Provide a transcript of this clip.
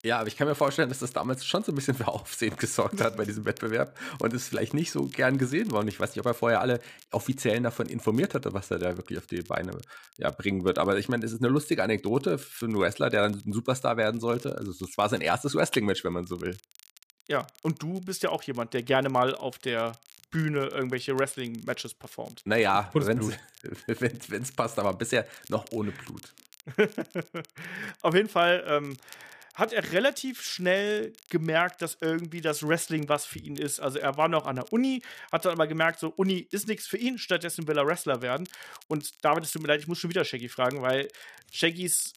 Ja, aber ich kann mir vorstellen, dass das damals schon so ein bisschen für Aufsehen gesorgt hat bei diesem Wettbewerb und ist vielleicht nicht so gern gesehen worden. Ich weiß nicht, ob er vorher alle offiziellen davon informiert hatte, was er da wirklich auf die Beine ja, bringen wird. Aber ich meine, es ist eine lustige Anekdote für einen Wrestler, der dann ein Superstar werden sollte. Also es war sein erstes Wrestling-Match, wenn man so will. Ja, und du bist ja auch jemand, der gerne mal auf der Bühne irgendwelche Wrestling-Matches performt. Naja, wenn es passt, aber bisher noch ohne Blut. auf jeden Fall, ähm hat er relativ schnell gemerkt, dass irgendwie das Wrestling was für ihn ist? Also, er war noch an der Uni, hat dann aber gemerkt, so Uni ist nichts für ihn, stattdessen will er Wrestler werden. Und David, es mir leid, ich muss schon wieder Shaggy fragen, weil Shaggy's